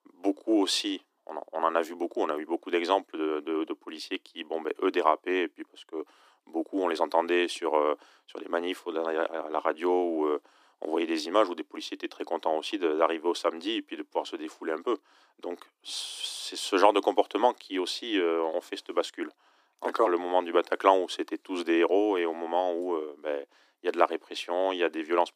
Beaucoup aussi, on en a vu beaucoup, on a eu beaucoup d'exemples de, de, de policiers qui bombaient, eux, dérapaient Et puis parce que beaucoup, on les entendait sur, euh, sur les manifs ou à la radio, où euh, on voyait des images où des policiers étaient très contents aussi de, d'arriver au samedi et puis de pouvoir se défouler un peu. Donc c'est ce genre de comportement qui aussi euh, ont fait ce bascule. D'accord. Entre le moment du Bataclan où c'était tous des héros et au moment où il euh, ben, y a de la répression, il y a des